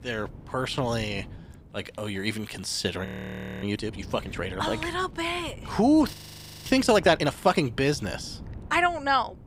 they're personally, like, oh, you're even considering YouTube? You fucking traitor! A like, little bit. Who thinks like that in a fucking business? I don't know,